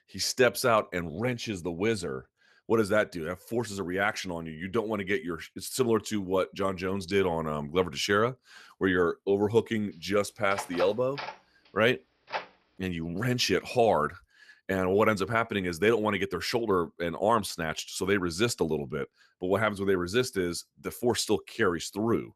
he steps out and wrenches the whizzer. What does that do? That forces a reaction on you. You don't want to get your, it's similar to what John Jones did on um, Glover Teixeira, where you're overhooking just past the elbow, right? And you wrench it hard. And what ends up happening is they don't want to get their shoulder and arm snatched. So they resist a little bit. But what happens when they resist is the force still carries through.